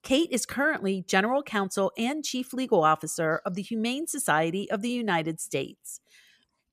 Kate is currently General Counsel and Chief Legal Officer of the Humane Society of the United States.